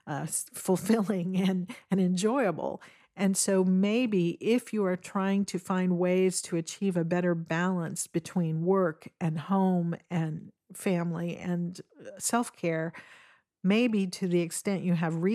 fulfilling and, and enjoyable. And so maybe if you are trying to find ways to achieve a better balance between work and home and family and self care, maybe to the extent you have